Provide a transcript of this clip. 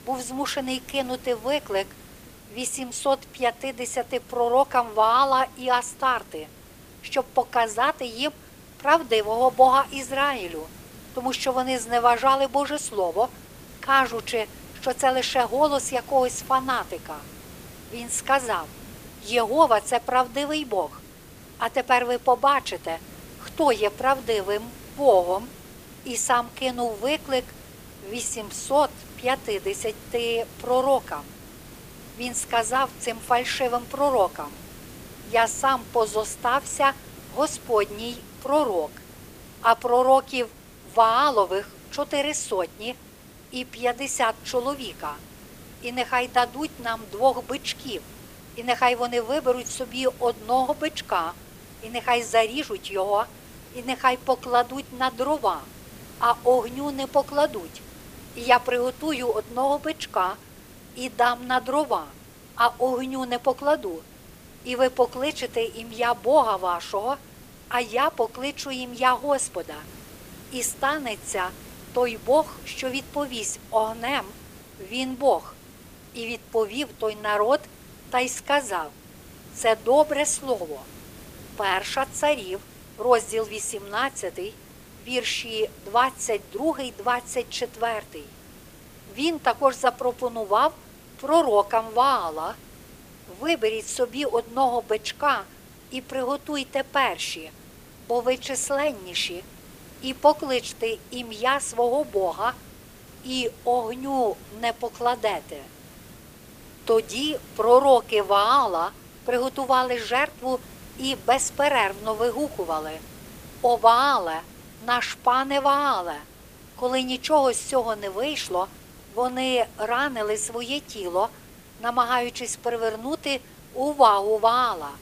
був змушений кинути виклик 850 пророкам Ваала і Астарти, щоб показати їм правдивого Бога Ізраїлю, тому що вони зневажали Боже Слово, кажучи, що це лише голос якогось фанатика. Він сказав: Єгова це правдивий Бог. А тепер ви побачите, хто є правдивим Богом, і сам кинув виклик. 850 пророкам Він сказав цим фальшивим пророкам: Я сам позостався Господній пророк, а пророків Валових чотири сотні і 50 чоловіка, і нехай дадуть нам двох бичків, і нехай вони виберуть собі одного бичка, і нехай заріжуть його, і нехай покладуть на дрова, а огню не покладуть. І я приготую одного бичка і дам на дрова, а огню не покладу, і ви покличете ім'я Бога вашого, а я покличу ім'я Господа. І станеться той Бог, що відповість огнем він Бог, і відповів той народ та й сказав: Це добре слово. Перша царів, розділ 18. Вірші 22, 24. Він також запропонував пророкам Ваала. Виберіть собі одного бичка і приготуйте перші, бо ви численніші, і покличте ім'я свого Бога, і огню не покладете. Тоді пророки Ваала приготували жертву і безперервно вигукували. «О, Ваале!» Наш пане Ваале! коли нічого з цього не вийшло, вони ранили своє тіло, намагаючись привернути увагу Вала.